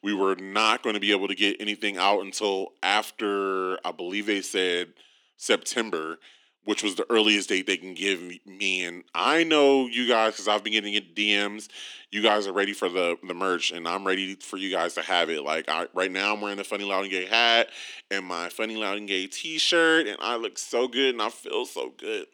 we were not going to be able to get anything out until after, I believe they said September which was the earliest date they can give me, me. and I know you guys cuz I've been getting DMs you guys are ready for the the merch and I'm ready for you guys to have it like I, right now I'm wearing the Funny Loud and Gay hat and my Funny Loud and Gay t-shirt and I look so good and I feel so good